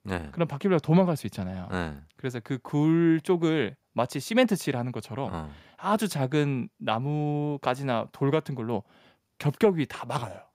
네. 그럼 바퀴벌레가 도망갈 수 있잖아요 네. 그래서 그굴 쪽을 마치 시멘트칠하는 것처럼 네. 아주 작은 나무 가지나 돌 같은 걸로 겹겹이 다 막아요